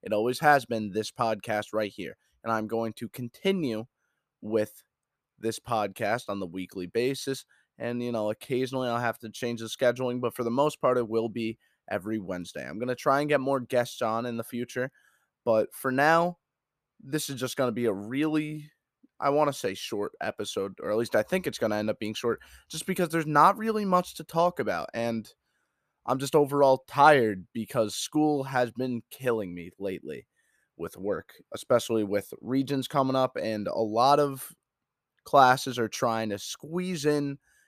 it always has been this podcast right here. And I'm going to continue with this podcast on the weekly basis. And, you know, occasionally I'll have to change the scheduling, but for the most part, it will be every Wednesday. I'm going to try and get more guests on in the future. But for now, this is just going to be a really, I want to say, short episode, or at least I think it's going to end up being short, just because there's not really much to talk about. And I'm just overall tired because school has been killing me lately with work, especially with regions coming up and a lot of classes are trying to squeeze in.